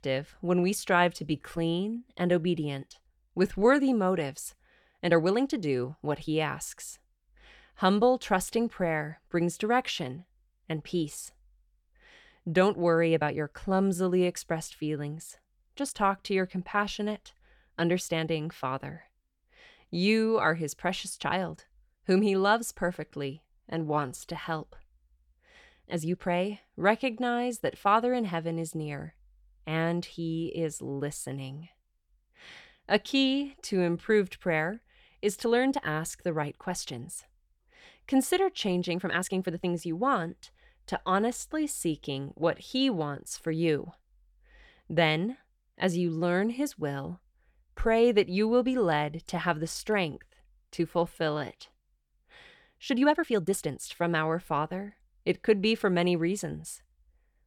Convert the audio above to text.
when we strive to be clean and obedient, with worthy motives. And are willing to do what he asks. Humble, trusting prayer brings direction and peace. Don't worry about your clumsily expressed feelings. Just talk to your compassionate, understanding Father. You are his precious child, whom he loves perfectly and wants to help. As you pray, recognize that Father in heaven is near, and he is listening. A key to improved prayer is to learn to ask the right questions. Consider changing from asking for the things you want to honestly seeking what He wants for you. Then, as you learn His will, pray that you will be led to have the strength to fulfill it. Should you ever feel distanced from our Father, it could be for many reasons.